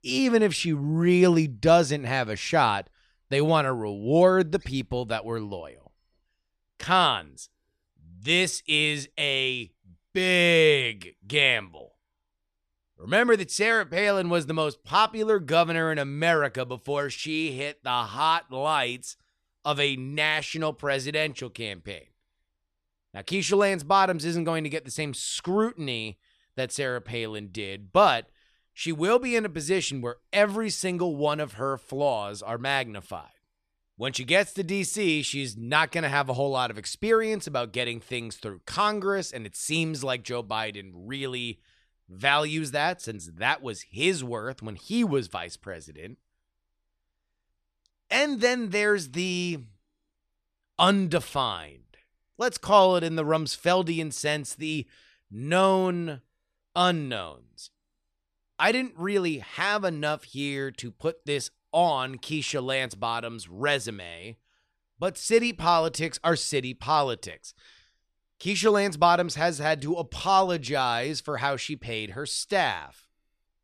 Even if she really doesn't have a shot, they want to reward the people that were loyal. Cons This is a big gamble. Remember that Sarah Palin was the most popular governor in America before she hit the hot lights of a national presidential campaign. Now, Keisha Lance Bottoms isn't going to get the same scrutiny that Sarah Palin did, but she will be in a position where every single one of her flaws are magnified. When she gets to D.C., she's not going to have a whole lot of experience about getting things through Congress, and it seems like Joe Biden really. Values that since that was his worth when he was vice president. And then there's the undefined. Let's call it in the Rumsfeldian sense the known unknowns. I didn't really have enough here to put this on Keisha Lance Bottom's resume, but city politics are city politics. Keisha Lance Bottoms has had to apologize for how she paid her staff.